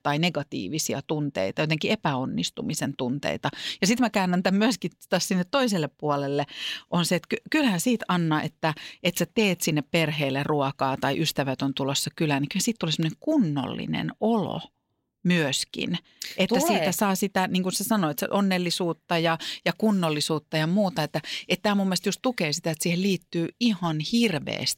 tai negatiivisia tunteita, jotenkin epäonnistumisen tunteita. Ja sitten mä käännän tämän myöskin taas sinne toiselle puolelle, on se, että kyllähän siitä anna, että, että sä teet sinne perheelle ruokaa tai ystävät on tulossa kylään, niin kyllä siitä tulee semmoinen kunnollinen olo. Myöskin, että siitä saa sitä, niin kuin sä sanoit, onnellisuutta ja, ja kunnollisuutta ja muuta, että, että tämä mun mielestä just tukee sitä, että siihen liittyy ihan